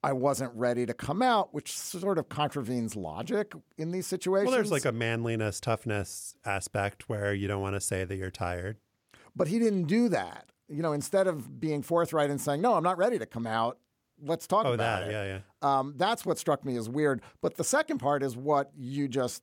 I wasn't ready to come out, which sort of contravenes logic in these situations. Well, there's like a manliness, toughness aspect where you don't want to say that you're tired. But he didn't do that, you know. Instead of being forthright and saying, "No, I'm not ready to come out," let's talk oh, about that. It. Yeah, yeah. Um, that's what struck me as weird. But the second part is what you just